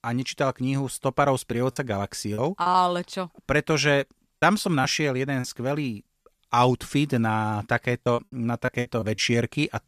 a nečítal knihu Stoparov z prírodca galaxiou. Ale čo? Pretože tam som našiel jeden skvelý, outfit na takéto, na takéto večierky. A